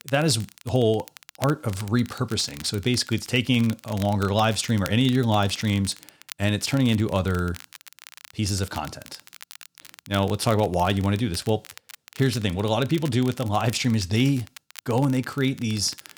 that is the whole art of repurposing. So basically it's taking a longer live stream or any of your live streams and it's turning into other pieces of content. Now, let's talk about why you wanna do this. Well, here's the thing what a lot of people do with the live stream is they go and they create these